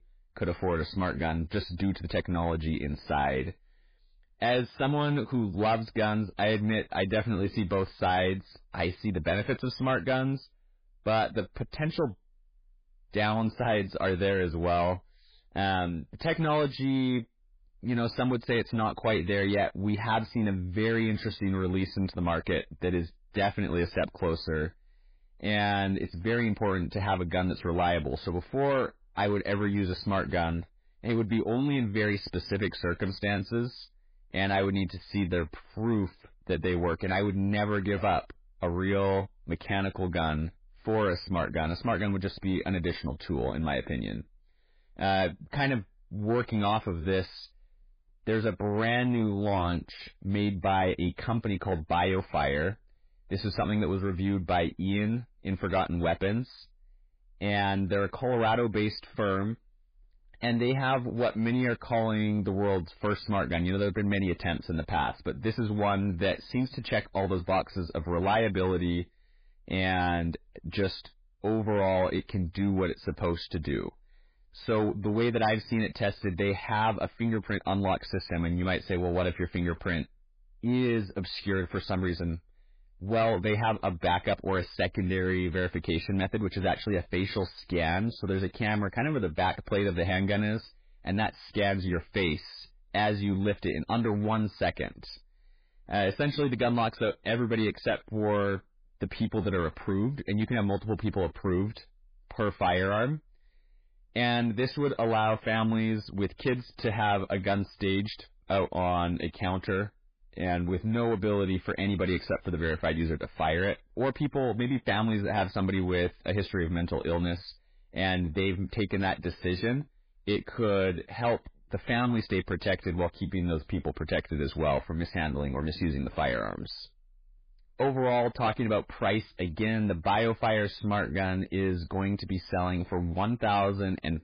could afford a smart gun just due to the technology inside as someone who loves guns, i admit i definitely see both sides. i see the benefits of smart guns, but the potential downsides are there as well. Um, technology, you know, some would say it's not quite there yet. we have seen a very interesting release into the market that is definitely a step closer. and it's very important to have a gun that's reliable. so before i would ever use a smart gun, it would be only in very specific circumstances. And I would need to see their proof that they work. And I would never give up a real mechanical gun for a smart gun. A smart gun would just be an additional tool, in my opinion. Uh, kind of working off of this, there's a brand new launch made by a company called Biofire. This is something that was reviewed by Ian in Forgotten Weapons, and they're a Colorado based firm. And they have what many are calling the world's first smart gun. You know, there have been many attempts in the past, but this is one that seems to check all those boxes of reliability and just overall, it can do what it's supposed to do. So, the way that I've seen it tested, they have a fingerprint unlock system. And you might say, well, what if your fingerprint is obscured for some reason? Well, they have a backup or a secondary verification method, which is actually a facial scan. So there's a camera kind of where the back plate of the handgun is, and that scans your face as you lift it in under one second. Uh, essentially, the gun locks out everybody except for the people that are approved, and you can have multiple people approved per firearm. And this would allow families with kids to have a gun staged out on a counter. And with no ability for anybody except for the verified user to fire it, or people, maybe families that have somebody with a history of mental illness and they've taken that decision, it could help the family stay protected while keeping those people protected as well from mishandling or misusing the firearms. Overall, talking about price again, the Biofire smart gun is going to be selling for